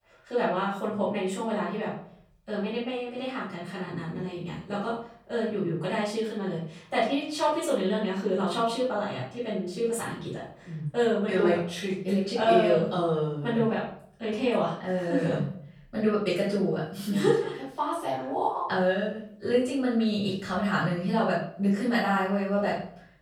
คือแบบว่าค้นพบในช่วงเวลาที่แบบเออไม่ได้ไม่ไม่ได้ห่างกันขนาดนั้นอะไรอย่างเงี้ยแล้วก็เอออยู่อยู่ก็ได้ชื่อขึ้นมาเลยแต่ที่ชอบที่สุดในเรื่องเนี้ยคือเราชอบชื่อปลาไหลอะที่เป็นชื่อภาษาอังกฤษอะเออมันดูแบบอิเล็กทริกเออมันดูแบบเอยเทลอะมันดูแบบปกกะจูอะฟาเซนวอเออจริงจริงมันมีอีกคําถามหนึ่งที่เราแบบนึกขึ้นมาได้เว้ยว่าแบ